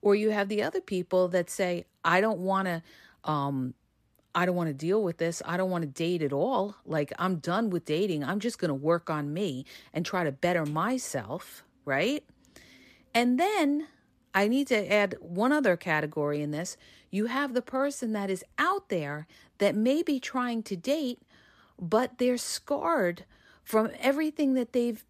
or you have the other people that say i don't wanna um I don't want to deal with this. I don't want to date at all. Like, I'm done with dating. I'm just going to work on me and try to better myself. Right. And then I need to add one other category in this. You have the person that is out there that may be trying to date, but they're scarred from everything that they've